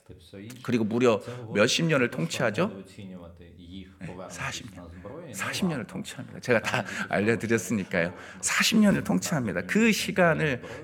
그리고 무려 몇십 년을 통치하죠? 네. 40년. 40년을 통치합니다 제가 다 알려드렸으니까요 40년을 통치합니다 그 시간을